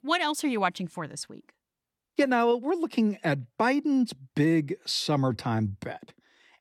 what else are you watching for this week? Yeah, now we're looking at Biden's big summertime bet.